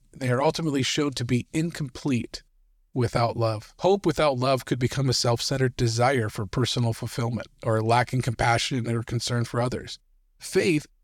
they are ultimately shown to be incomplete Without love. Hope without love could become a self centered desire for personal fulfillment or lacking compassion or concern for others. Faith